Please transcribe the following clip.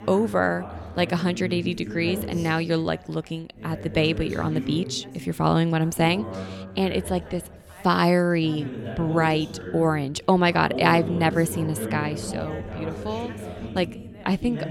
over like 180 degrees, and now you're like looking at the bay, but you're on the beach, if you're following what I'm saying. And it's like this fiery, bright orange. Oh my God, I've never seen a sky so beautiful. Like, I think